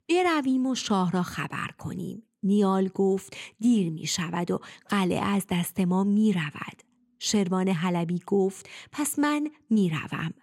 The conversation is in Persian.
برویم و شاه را خبر کنیم. نیال گفت دیر می شود و قلعه از دست ما می رود. شروان حلبی گفت پس من می روم.